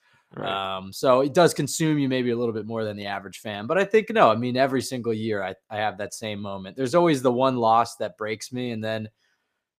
right. um so it does consume you maybe a little bit more than the average fan but i think no i mean every single year I, I have that same moment there's always the one loss that breaks me and then